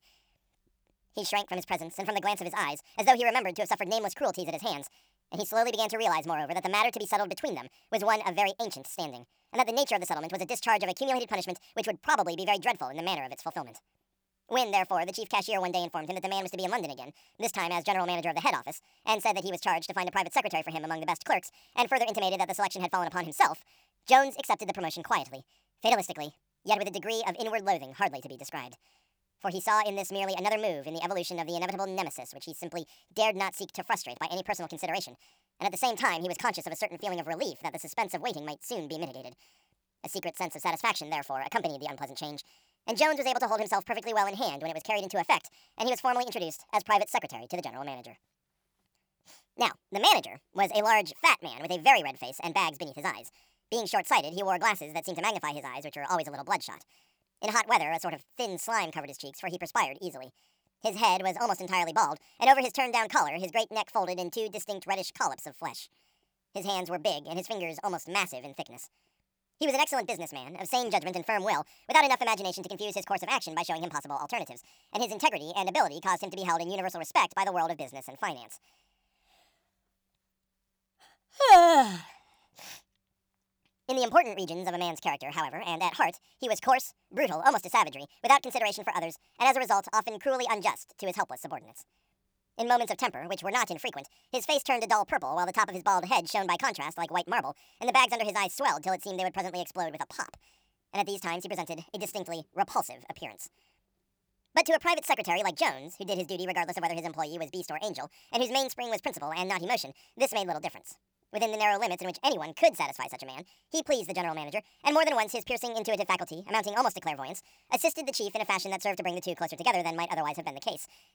He shrank from his presence and from the glance of his eyes, as though he remembered to have suffered nameless cruelties at his hands. And he slowly began to realize, moreover, that the matter to be settled between them was one of very ancient standing, and that the nature of the settlement was a discharge of accumulated punishment which would probably be very dreadful in the manner of its fulfillment. When, therefore, the chief cashier one day informed him that the man was to be in London again, this time as general manager of the head office, and said that he was charged to find a private secretary for him among the best clerks, and further intimated that the selection had fallen upon himself, Jones accepted the promotion quietly, fatalistically, yet with a degree of inward loathing hardly to be described. For he saw in this merely another move in the evolution of the inevitable nemesis which he simply dared not seek to frustrate by any personal consideration, and at the same time he was conscious of a certain feeling of relief that the suspense of waiting might soon be mitigated. A secret sense of satisfaction, therefore, accompanied the unpleasant change. And Jones was able to hold himself perfectly well in hand when it was carried into effect, and he was formally introduced as private secretary to the general manager. Now, the manager was a large, fat man with a very red face and bags beneath his eyes. Being short sighted, he wore glasses that seemed to magnify his eyes, which were always a little bloodshot. In hot weather, a sort of thin slime covered his cheeks, for he perspired easily. His head was almost entirely bald, and over his turned down collar his great neck folded in two distinct reddish collops of flesh. His hands were big and his fingers almost massive in thickness. He was an excellent businessman, of sane judgment and firm will, without enough imagination to confuse his course of action by showing him possible alternatives, and his integrity and ability caused him to be held in universal respect by the world of business and finance. In the important regions of a man's character, however, and at heart, he was coarse, brutal almost to savagery, without consideration for others, and as a result, often cruelly unjust to his helpless subordinates. In moments of temper, which were not infrequent, his face turned a dull purple, while the top of his bald head shone by contrast like white marble. And the bags under his eyes swelled till it seemed they would presently explode with a pop. And at these times he presented a distinctly repulsive appearance. But to a private secretary like Jones, who did his duty regardless of whether his employee was beast or angel, and whose mainspring was principle and not emotion, this made little difference. Within the narrow limits in which anyone could satisfy such a man, he pleased the general manager. And more than once, his piercing intuitive faculty, amounting almost to clairvoyance, assisted the chief in a fashion that served to bring the two closer together than might otherwise have been the case,